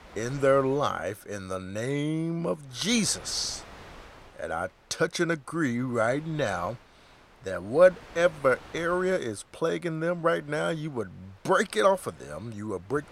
in their life in the name of Jesus. And I touch and agree right now that whatever area is plaguing them right now, you would break it off of them. You would break